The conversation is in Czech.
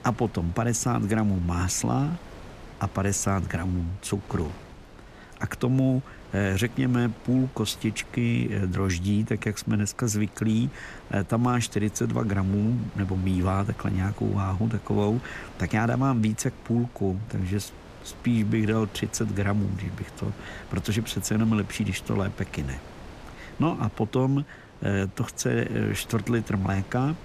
A potom 50 gramů másla a 50 gramů cukru a k tomu řekněme půl kostičky droždí, tak jak jsme dneska zvyklí. Ta má 42 gramů, nebo mývá takhle nějakou váhu takovou, tak já dám mám více k půlku, takže spíš bych dal 30 gramů, když bych to, protože přece jenom lepší, když to lépe kine. No a potom to chce čtvrtlitr mléka,